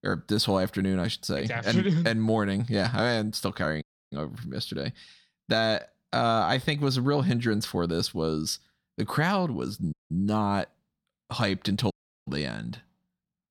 or this whole afternoon, I should say, nice and, and morning, yeah, I and mean, still carrying over from yesterday, that uh, I think was a real hindrance for this was the crowd was not hyped until the end.